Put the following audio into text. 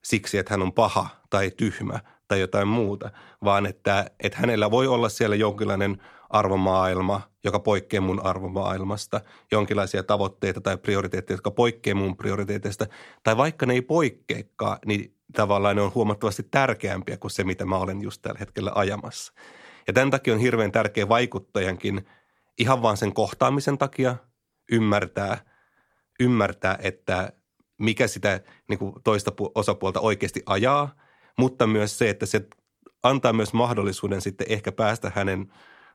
siksi, että hän on paha tai tyhmä. Tai jotain muuta, vaan että, että, hänellä voi olla siellä jonkinlainen arvomaailma, joka poikkeaa mun arvomaailmasta, jonkinlaisia tavoitteita tai prioriteetteja, jotka poikkeaa mun prioriteeteista, tai vaikka ne ei poikkeakaan, niin tavallaan ne on huomattavasti tärkeämpiä kuin se, mitä mä olen just tällä hetkellä ajamassa. Ja tämän takia on hirveän tärkeä vaikuttajankin ihan vaan sen kohtaamisen takia ymmärtää, ymmärtää että mikä sitä niin toista osapuolta oikeasti ajaa – mutta myös se, että se antaa myös mahdollisuuden sitten ehkä päästä hänen